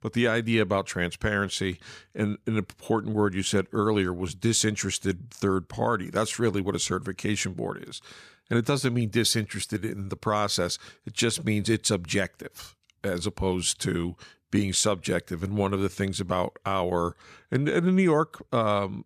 but the idea about transparency and an important word you said earlier was disinterested third party. that's really what a certification board is. and it doesn't mean disinterested in the process. it just means it's objective as opposed to being subjective and one of the things about our and, and in new york um,